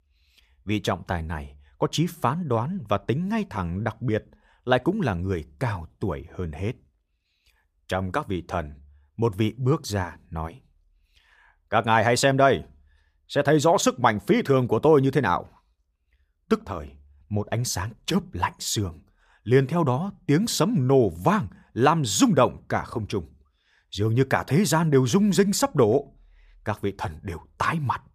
Vị trọng tài này có trí phán đoán và tính ngay thẳng đặc biệt lại cũng là người cao tuổi hơn hết. trong các vị thần, một vị bước ra nói: các ngài hãy xem đây, sẽ thấy rõ sức mạnh phi thường của tôi như thế nào. tức thời, một ánh sáng chớp lạnh sương, liền theo đó tiếng sấm nổ vang làm rung động cả không trung, dường như cả thế gian đều rung rinh sắp đổ. các vị thần đều tái mặt.